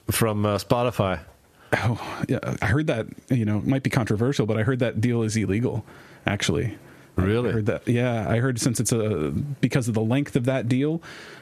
from uh, Spotify oh yeah i heard that you know it might be controversial but i heard that deal is illegal actually I really heard that yeah I heard since it's a because of the length of that deal